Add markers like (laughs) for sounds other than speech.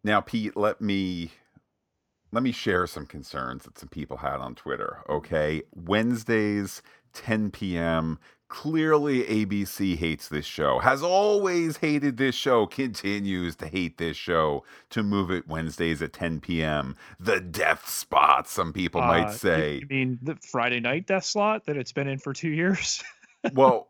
Now Pete, let me let me share some concerns that some people had on Twitter. Okay, Wednesday's 10 p.m. clearly ABC hates this show. Has always hated this show. Continues to hate this show to move it Wednesdays at 10 p.m. the death spot some people uh, might say. You mean the Friday night death slot that it's been in for 2 years? (laughs) well,